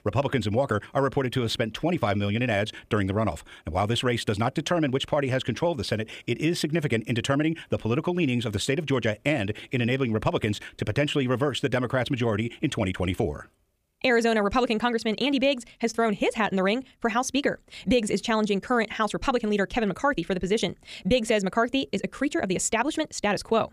republicans and walker are reported to have spent 25 million in ads during the runoff and while this race does not determine which party has control of the senate it is significant in determining the political leanings of the state of georgia and in enabling republicans to potentially reverse the democrats majority in 2024 Arizona Republican Congressman Andy Biggs has thrown his hat in the ring for House Speaker. Biggs is challenging current House Republican leader Kevin McCarthy for the position. Biggs says McCarthy is a creature of the establishment status quo.